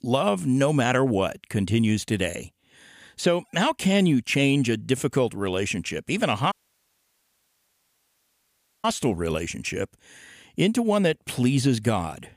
Love No Matter What, continues today. So, how can you change a difficult relationship, even a hostile relationship, into one that pleases God?